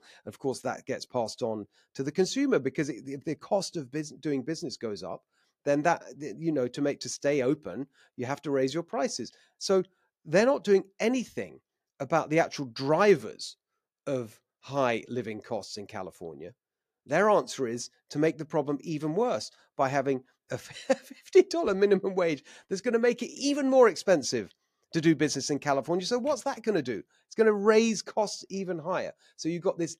of course that gets passed on to the consumer because if the cost of doing business goes up then that you know to make to stay open you have to raise your prices so they're not doing anything about the actual drivers of high living costs in california their answer is to make the problem even worse by having a 50 dollar minimum wage that's going to make it even more expensive to do business in California. So, what's that going to do? It's going to raise costs even higher. So, you've got this